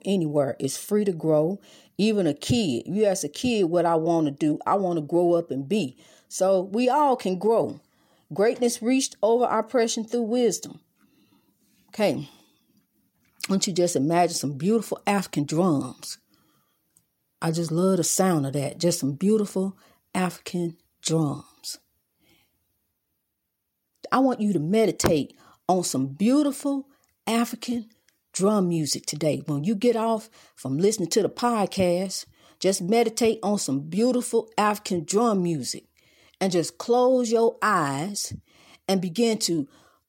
anywhere. It's free to grow. Even a kid. You ask a kid, "What I want to do? I want to grow up and be." So we all can grow. Greatness reached over oppression through wisdom. Okay. Don't you just imagine some beautiful African drums? I just love the sound of that. Just some beautiful African drums. I want you to meditate on some beautiful African drum music today. When you get off from listening to the podcast, just meditate on some beautiful African drum music, and just close your eyes and begin to